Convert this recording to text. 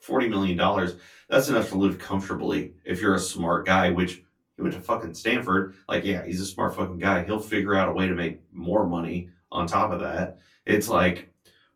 $40 million, that's enough to live comfortably. If you're a smart guy, which he went to fucking Stanford, like, yeah, he's a smart fucking guy. He'll figure out a way to make more money on top of that. It's like,